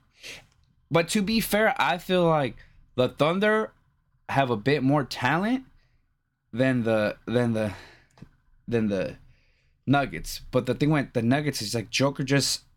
But to be fair, I feel like the Thunder have a bit more talent than the than the than the Nuggets. But the thing with the Nuggets is like Joker just